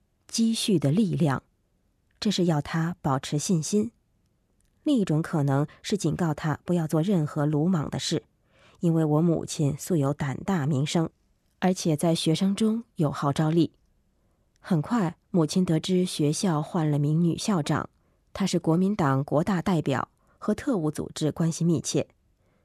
积蓄的力量。这是要他保持信心。另一种可能是警告他不要做任何鲁莽的事，因为我母亲素有胆大名声。而且在学生中有号召力。很快，母亲得知学校换了名女校长，她是国民党国大代表，和特务组织关系密切